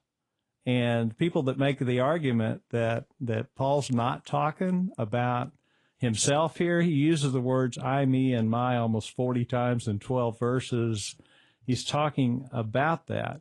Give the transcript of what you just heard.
and people that make the argument that, that paul's not talking about himself here he uses the words i me and my almost 40 times in 12 verses he's talking about that